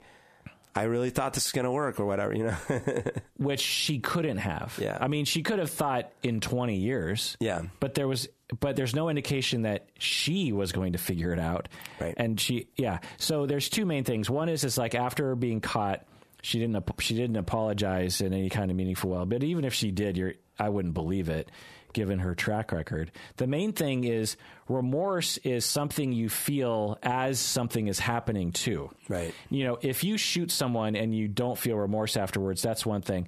I really thought this was gonna work or whatever you know, which she couldn't have, yeah I mean she could have thought in twenty years, yeah, but there was but there's no indication that she was going to figure it out right and she yeah, so there's two main things. one is it's like after being caught. She didn't. She didn't apologize in any kind of meaningful way. But even if she did, you're, I wouldn't believe it, given her track record. The main thing is remorse is something you feel as something is happening too. Right. You know, if you shoot someone and you don't feel remorse afterwards, that's one thing.